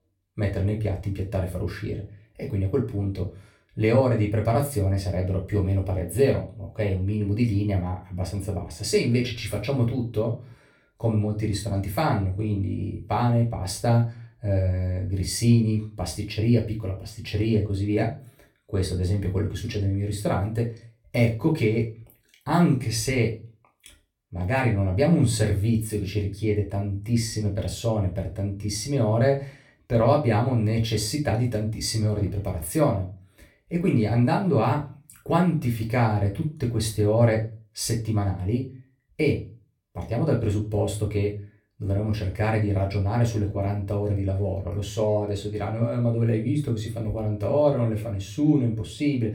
mettere nei piatti, impiattare far uscire e quindi a quel punto le ore di preparazione sarebbero più o meno pari a zero, ok? Un minimo di linea ma abbastanza bassa. Se invece ci facciamo tutto come molti ristoranti fanno, quindi pane, pasta, eh, grissini, pasticceria, piccola pasticceria e così via, questo ad esempio è quello che succede nel mio ristorante, ecco che anche se magari non abbiamo un servizio che ci richiede tantissime persone per tantissime ore, però abbiamo necessità di tantissime ore di preparazione. E quindi andando a quantificare tutte queste ore settimanali e partiamo dal presupposto che dovremmo cercare di ragionare sulle 40 ore di lavoro, lo so, adesso diranno, eh, ma dove l'hai visto che si fanno 40 ore, non le fa nessuno, è impossibile.